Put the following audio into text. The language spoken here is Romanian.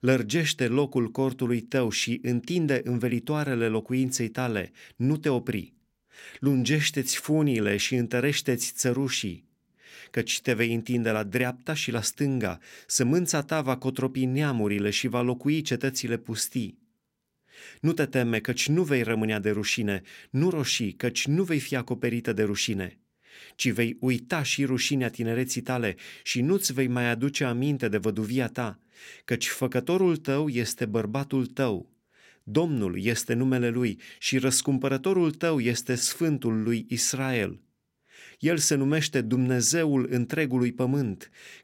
Lărgește locul cortului tău și întinde învelitoarele locuinței tale, nu te opri! Lungește-ți funile și întărește-ți țărușii, căci te vei întinde la dreapta și la stânga, sămânța ta va cotropi neamurile și va locui cetățile pustii. Nu te teme, căci nu vei rămâne de rușine, nu roși, căci nu vei fi acoperită de rușine, ci vei uita și rușinea tinereții tale și nu-ți vei mai aduce aminte de văduvia ta, căci făcătorul tău este bărbatul tău. Domnul este numele lui, și răscumpărătorul tău este sfântul lui Israel. El se numește Dumnezeul întregului pământ,